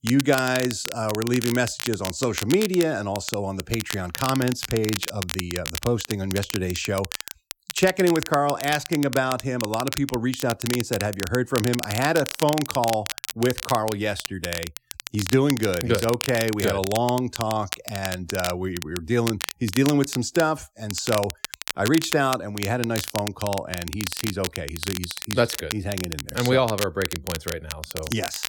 you guys uh, were leaving messages on social media and also on the Patreon comments page of the uh, the posting on yesterday's show, checking in with Carl, asking about him. A lot of people reached out to me and said, "Have you heard from him?" I had a phone call with Carl yesterday. He's doing good. good. He's okay. We good. had a long talk, and uh, we, we we're dealing. He's dealing with some stuff, and so I reached out, and we had a nice phone call. And he's he's okay. He's he's, he's that's good. He's hanging in there. And so. we all have our breaking points right now. So yes,